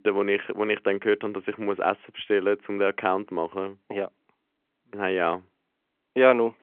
wo ich, wo ich dann gehört habe, dass ich muss Essen bestellen zum der Account zu machen. Ja. Naja. ja. Ja, nu.